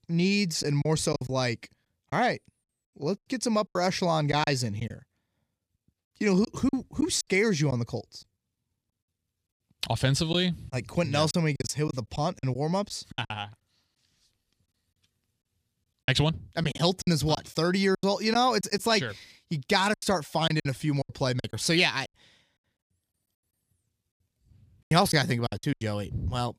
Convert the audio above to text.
needs and more so of like, all right, let's get some upper echelon guys in here. You know, who who who scares you on the Colts? Offensively. Like Quentin no. Nelson when he gets hit with a punt and warm ups? Next one. I mean, Hilton is what, thirty years old? You know, it's it's like sure. you gotta start finding a few more playmakers. So yeah, I... And you also gotta think about it too, Joey. Well,